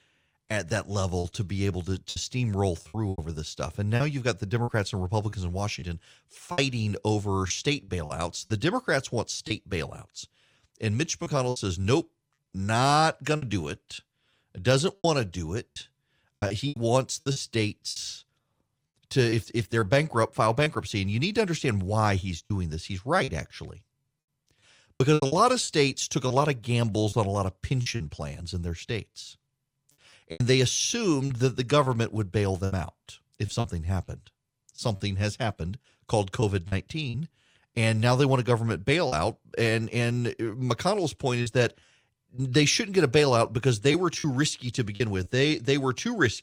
at that level to be able to to steamroll through over this stuff. And now you've got the Democrats and Republicans in Washington fighting over state bailouts. The Democrats want state bailouts, and Mitch McConnell says nope, not gonna do it. Doesn't want to do it. Uh, he wants the states. To if, if they're bankrupt, file bankruptcy, and you need to understand why he's doing this. He's right, actually, because a lot of states took a lot of gambles on a lot of pension plans in their states, and they assumed that the government would bail them out if something happened. Something has happened called COVID nineteen, and now they want a government bailout. and And McConnell's point is that they shouldn't get a bailout because they were too risky to begin with. They they were too